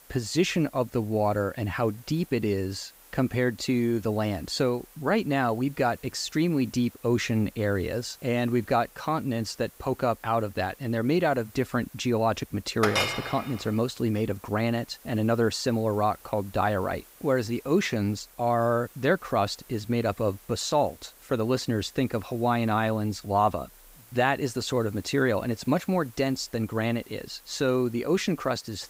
position of the water and how deep it is Compared to the land. So, right now, we've got extremely deep ocean areas, and we've got continents that poke up out of that, and they're made out of different geologic materials. The continents are mostly made of granite and another similar rock called diorite, whereas the oceans are, their crust is made up of basalt. For the listeners, think of Hawaiian Islands lava. That is the sort of material, and it's much more dense than granite is. So, the ocean crust is